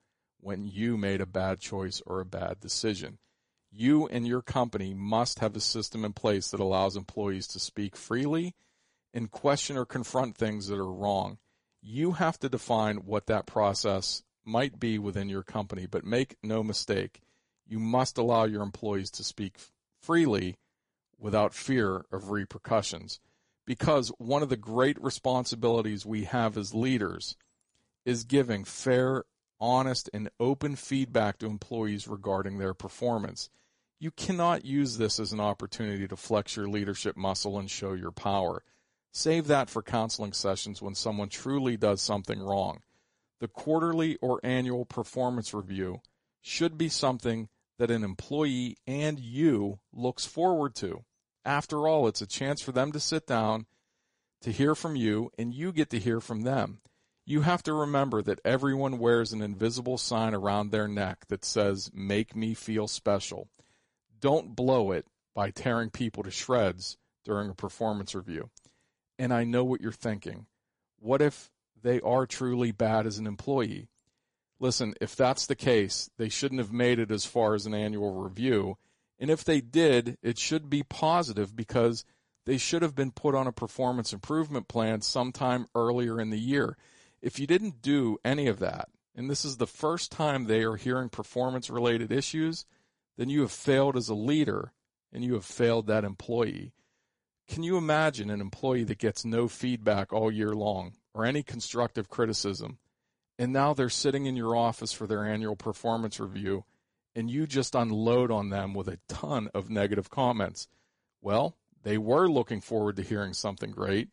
when you made a bad choice or a bad decision. You and your company must have a system in place that allows employees to speak freely and question or confront things that are wrong. You have to define what that process might be within your company. But make no mistake, you must allow your employees to speak freely without fear of repercussions. Because one of the great responsibilities we have as leaders is giving fair, honest, and open feedback to employees regarding their performance. You cannot use this as an opportunity to flex your leadership muscle and show your power. Save that for counseling sessions when someone truly does something wrong. The quarterly or annual performance review should be something that an employee and you looks forward to. After all, it's a chance for them to sit down, to hear from you, and you get to hear from them. You have to remember that everyone wears an invisible sign around their neck that says, "Make me feel special." Don't blow it by tearing people to shreds during a performance review. And I know what you're thinking. What if they are truly bad as an employee? Listen, if that's the case, they shouldn't have made it as far as an annual review. And if they did, it should be positive because they should have been put on a performance improvement plan sometime earlier in the year. If you didn't do any of that, and this is the first time they are hearing performance related issues, then you have failed as a leader and you have failed that employee. Can you imagine an employee that gets no feedback all year long or any constructive criticism, and now they're sitting in your office for their annual performance review, and you just unload on them with a ton of negative comments? Well, they were looking forward to hearing something great.